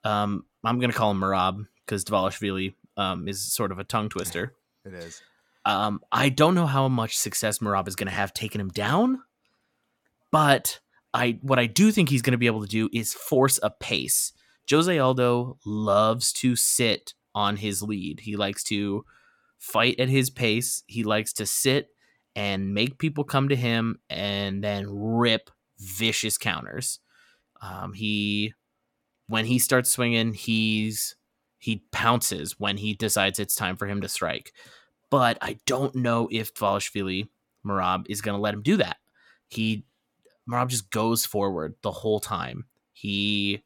um i'm gonna call him marab because devoloshvili um is sort of a tongue twister it is um i don't know how much success marab is gonna have taking him down but i what i do think he's gonna be able to do is force a pace jose aldo loves to sit on his lead he likes to fight at his pace he likes to sit and make people come to him, and then rip vicious counters. Um, he, when he starts swinging, he's he pounces when he decides it's time for him to strike. But I don't know if Dvalashvili Marab is gonna let him do that. He Marab just goes forward the whole time. He